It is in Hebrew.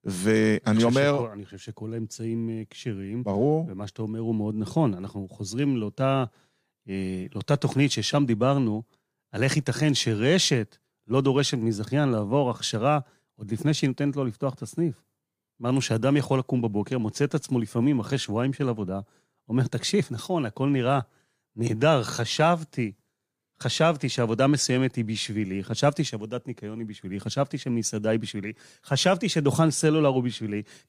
ואני אומר... שכל, אני חושב שכל האמצעים כשרים. ברור. ומה שאתה אומר הוא מאוד נכון. אנחנו חוזרים לאותה, אה, לאותה תוכנית ששם דיברנו, על איך ייתכן שרשת לא דורשת מזכיין לעבור הכשרה עוד לפני שהיא נותנת לו לפתוח את הסניף. אמרנו שאדם יכול לקום בבוקר, מוצא את עצמו לפעמים אחרי שבועיים של עבודה, אומר, תקשיב, נכון, הכל נראה נהדר, חשבתי. חשבתי שעבודה מסוימת היא בשבילי, חשבתי שעבודת ניקיון היא בשבילי, חשבתי שמסעדה היא בשבילי, חשבתי שדוכן סלולר הוא בשבילי,